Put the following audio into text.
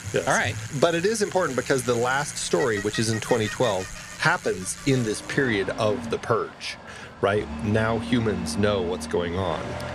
Yes. all right but it is important because the last story which is in 2012 happens in this period of the purge right now humans know what's going on